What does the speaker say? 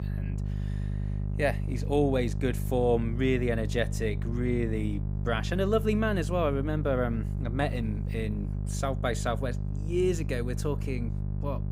and yeah, he's always good form. Really energetic, really brash, and a lovely man as well. I remember um, I met him in South by Southwest years ago. We're talking what